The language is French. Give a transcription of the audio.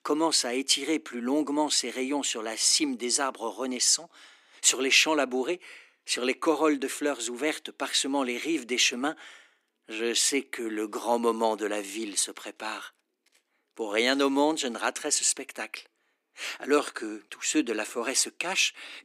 commence à étirer plus longuement ses rayons sur la cime des arbres renaissants, sur les champs labourés, sur les corolles de fleurs ouvertes parsemant les rives des chemins, je sais que le grand moment de la ville se prépare. Pour rien au monde, je ne raterai ce spectacle. Alors que tous ceux de la forêt se cachent,